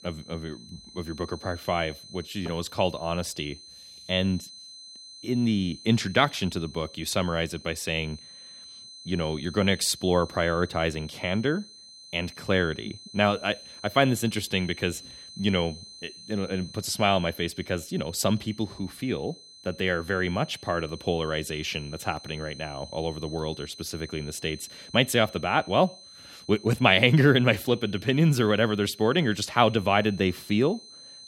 of, of, of your book or part five, which, you know, is called honesty. And in the introduction to the book, you summarize it by saying, you know, you're going to explore prioritizing candor and clarity. Now I, I find this interesting because, you know, it, you know, it puts a smile on my face because, you know, some people who feel that they are very much part of the polarization that's happening right now all over the world or specifically in the States might say off the bat, well, with my anger and my flippant opinions, or whatever they're sporting, or just how divided they feel,